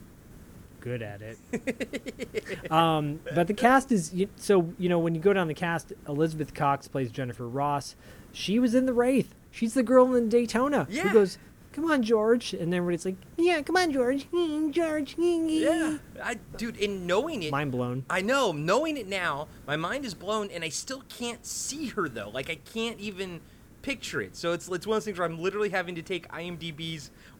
good at it um but the cast is you, so you know when you go down the cast elizabeth Cox plays jennifer ross she was in the wraith she's the girl in daytona Yeah. Who goes Come on, George. And everybody's like, yeah, come on, George. George. yeah. I, Dude, in knowing it. Mind blown. I know. Knowing it now, my mind is blown, and I still can't see her, though. Like, I can't even picture it. So it's, it's one of those things where I'm literally having to take IMDb's